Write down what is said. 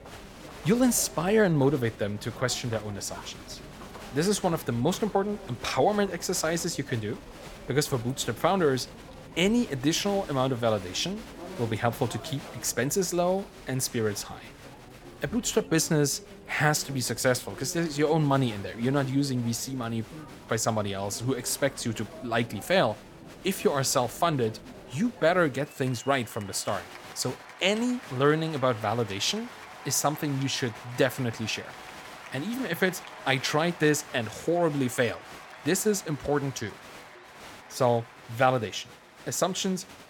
you'll inspire and motivate them to question their own assumptions. This is one of the most important empowerment exercises you can do, because for bootstrap founders, any additional amount of validation will be helpful to keep expenses low and spirits high. A bootstrap business has to be successful because there's your own money in there. You're not using VC money by somebody else who expects you to likely fail. If you are self-funded, you better get things right from the start. So. Any learning about validation is something you should definitely share. And even if it's, I tried this and horribly failed, this is important too. So, validation, assumptions,